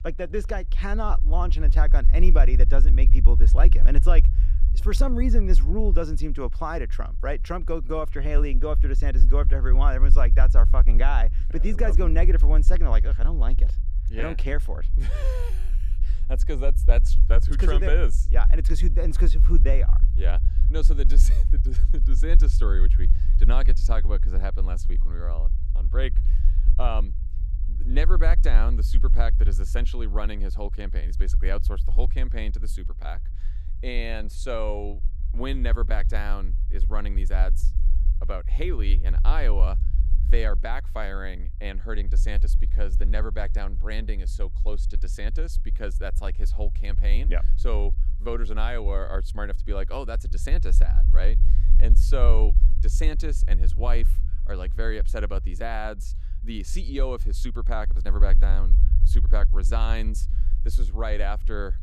Like that this guy cannot launch an attack on anybody that doesn't make people dislike him. And it's like for some reason this rule doesn't seem to apply to Trump, right? Trump go go after Haley and go after DeSantis and go after everyone. Everyone's like, that's our fucking guy. But yeah, these guys him. go negative for one second. They're like, ugh, I don't like it. Yeah. I don't care for it. That's because that's that's that's who Trump is. Yeah. And it's because of who they are. Yeah. No, so the, De- the, De- the DeSantis story, which we did not get to talk about because it happened last week when we were all on break. Um, Never Back Down, the super PAC that is essentially running his whole campaign, he's basically outsourced the whole campaign to the super PAC. And so when Never Back Down is running these ads about Haley in Iowa, they are backfiring and hurting DeSantis because the Never Back Down branding is so close to DeSantis because that's like his whole campaign. Yep. So voters in Iowa are smart enough to be like, oh, that's a DeSantis ad, right? And so DeSantis and his wife are like very upset about these ads. The CEO of his Super PAC, of his Never Back Down Super PAC, resigns. This was right after.